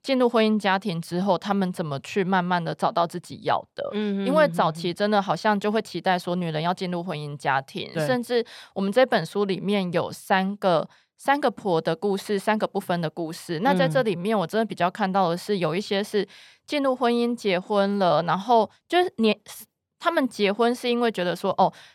进入婚姻家庭之后，他们怎么去慢慢的找到自己要的。嗯，嗯因为早期真的好像就会期待说，女人要进入婚姻家庭，甚至我们这本书里面有三个三个婆的故事，三个部分的故事、嗯。那在这里面，我真的比较看到的是，有一些是进入婚姻结婚了，然后就是年。他们结婚是因为觉得说哦